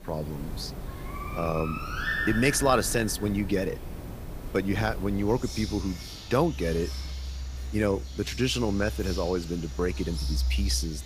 problems um it makes a lot of sense when you get it but you have when you work with people who don't get it you know the traditional method has always been to break it into these pieces